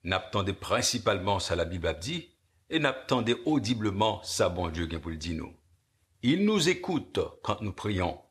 N'abtendez principalement sa la Bible dit, et n'abtendez audiblement sa bon Dieu, qui dit nous. Il nous écoute quand nous prions.